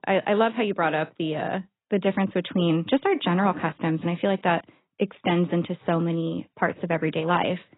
I, I love how you brought up the uh, the difference between just our general customs, and I feel like that extends into so many parts of everyday life.